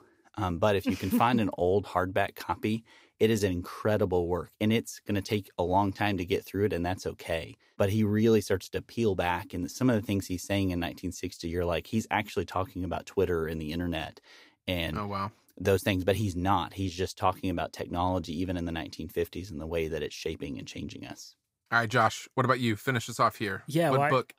Um, but if you can find an old hardback copy, it is an incredible work, and it's going to take a long time to get through it, and that's okay. But he really starts to peel back, and some of the things he's saying in 1960, you're like, he's actually talking about Twitter and the internet. And oh, wow. those things. But he's not. He's just talking about technology even in the 1950s and the way that it's shaping and changing us. All right, Josh, what about you? Finish us off here. Yeah. What well, book